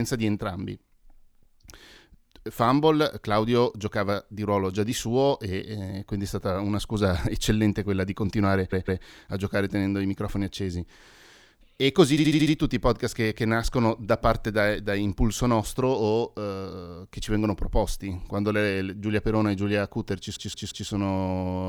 di entrambi. Fumble, Claudio giocava di ruolo già di suo e eh, quindi è stata una scusa eccellente quella di continuare a giocare tenendo i microfoni accesi. E così tutti i podcast che, che nascono da parte, da, da impulso nostro o uh, che ci vengono proposti. Quando le, le, Giulia Perona e Giulia Cuter ci sono